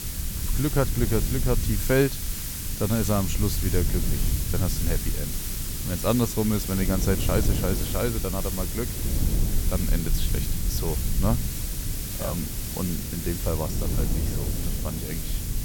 Glück hat, Glück hat, Glück hat, tief fällt. Dann ist er am Schluss wieder glücklich. Dann hast du ein Happy End. Wenn es andersrum ist, wenn die ganze Zeit Scheiße, Scheiße, Scheiße, dann hat er mal Glück, dann endet es schlecht. So, ne? Ja. Um, und in dem Fall war es dann halt nicht so. Und das fand ich eigentlich